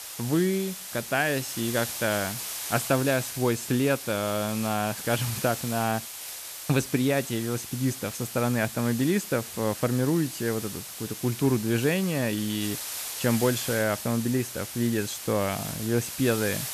вы, катаясь и как-то оставляя свой след на, скажем так, на восприятие велосипедистов со стороны автомобилистов, формируете вот эту какую-то культуру движения, и чем больше автомобилистов видят, что велосипеды